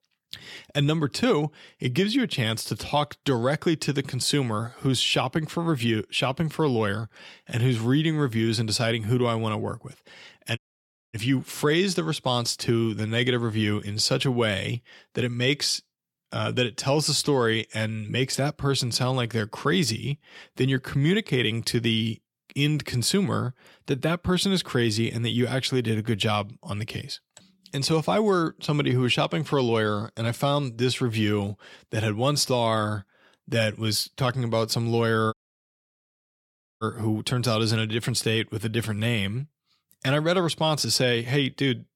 and number two, it gives you a chance to talk directly to the consumer who's shopping for review, shopping for a lawyer and who's reading reviews and deciding who do I want to work with. And if you phrase the response to the negative review in such a way that it makes uh, that it tells the story and makes that person sound like they're crazy, then you're communicating to the end consumer that that person is crazy and that you actually did a good job on the case. And so, if I were somebody who was shopping for a lawyer and I found this review that had one star that was talking about some lawyer who turns out is in a different state with a different name, and I read a response to say, hey,